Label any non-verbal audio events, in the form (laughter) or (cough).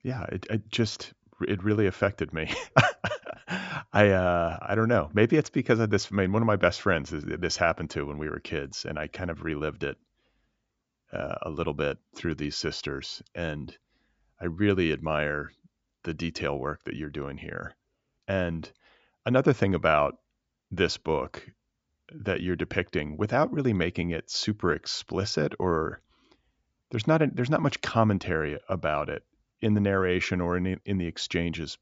um, yeah it, it just it really affected me (laughs) i uh, i don't know maybe it's because of this I made mean, one of my best friends this happened to when we were kids and i kind of relived it uh, a little bit through these sisters and I really admire the detail work that you're doing here. And another thing about this book that you're depicting without really making it super explicit or there's not a, there's not much commentary about it in the narration or in the, in the exchanges